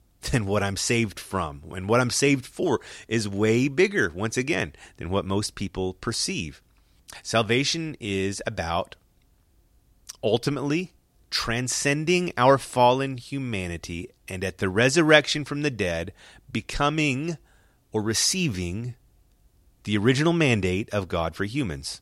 than what I'm saved from, and what I'm saved for is way bigger. Once again, than what most people perceive, salvation is about. Ultimately, transcending our fallen humanity and at the resurrection from the dead, becoming or receiving the original mandate of God for humans